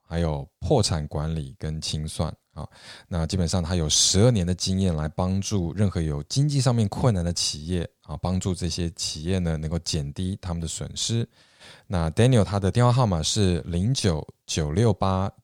还有破产管理跟清算啊。那基本上他有十二年的经验来帮助任何有经济上面困难的企业啊，帮助这些企业呢能够减低他们的损失。那 Daniel 他的电话号码是零九九六八